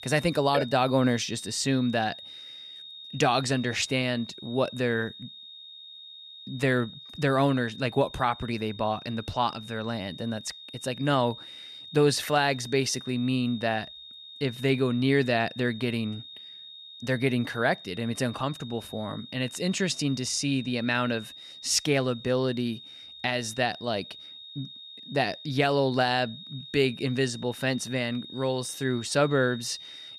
I think a lot yeah. of dog owners just assume that dogs understand what they're their their owners like what property they bought in the plot of their land and that's it's like no those flags basically mean that if they go near that they're getting they're getting corrected I and mean, it's uncomfortable for them and it's interesting to see the amount of scalability as that like that yellow lab big invisible fence van rolls through suburbs